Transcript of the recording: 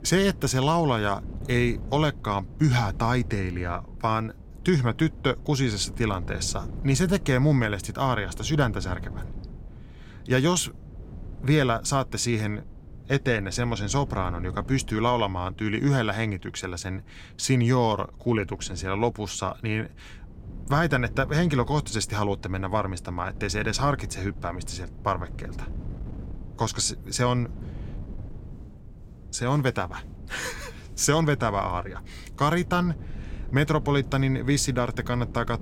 Se, että se laulaja ei olekaan pyhä taiteilija, vaan tyhmä tyttö kusisessa tilanteessa, niin se tekee mun mielestä Aariasta sydäntä särkevän. Ja jos vielä saatte siihen eteenne semmoisen sopraanon, joka pystyy laulamaan tyyli yhdellä hengityksellä sen senior-kuljetuksen siellä lopussa, niin väitän, että henkilökohtaisesti haluatte mennä varmistamaan, ettei se edes harkitse hyppäämistä sieltä parvekkeelta, koska se on... Se on vetävä. se on vetävä Aaria. Karitan, Metropolitanin Vissidarte kannattaa